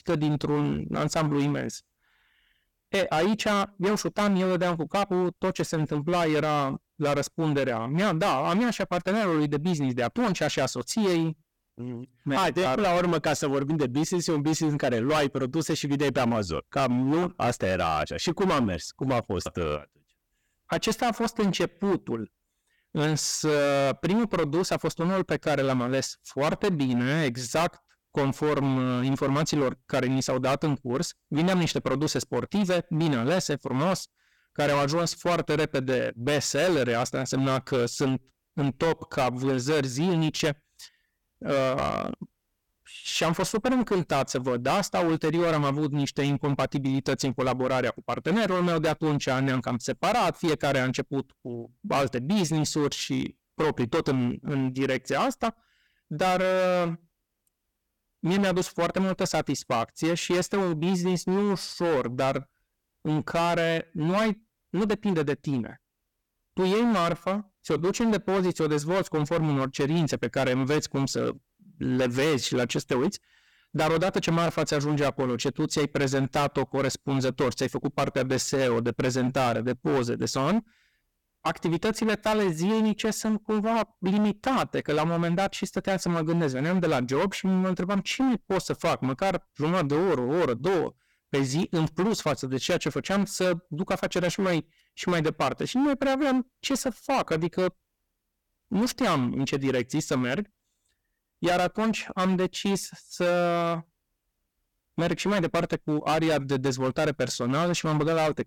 dintr-un ansamblu imens. E, aici eu șutam, eu dădeam cu capul, tot ce se întâmpla era la răspunderea mea, da, a mea și a partenerului de business de atunci, a și a soției. Merg Hai, care... deci, la urmă, ca să vorbim de business, e un business în care luai produse și dai pe Amazon. Cam nu? Asta era așa. Și cum a mers? Cum a fost? Acesta a fost începutul. Însă primul produs a fost unul pe care l-am ales foarte bine, exact conform informațiilor care ni s-au dat în curs. Vindeam niște produse sportive, bine alese, frumos, care au ajuns foarte repede bestsellere. Asta însemna că sunt în top ca vânzări zilnice. Uh, și am fost super încântat să văd asta, ulterior am avut niște incompatibilități în colaborarea cu partenerul meu de atunci, ne-am cam separat, fiecare a început cu alte business-uri și proprii tot în, în direcția asta, dar uh, mie mi-a dus foarte multă satisfacție și este un business nu ușor, dar în care nu, ai, nu depinde de tine. Tu iei marfa, ți-o duci în depozit, o dezvolți conform unor cerințe pe care înveți cum să le vezi și la ce te uiți, dar odată ce marfa ți ajunge acolo, ce tu ți-ai prezentat-o corespunzător, ți-ai făcut partea de SEO, de prezentare, de poze, de son, activitățile tale zilnice sunt cumva limitate, că la un moment dat și stăteam să mă gândesc, veneam de la job și mă întrebam ce mai pot să fac, măcar jumătate de oră, o oră, două, pe zi în plus față de ceea ce făceam, să duc afacerea și mai, și mai departe. Și nu mai prea aveam ce să fac, adică nu știam în ce direcții să merg, iar atunci am decis să merg și mai departe cu area de dezvoltare personală și m-am băgat la alte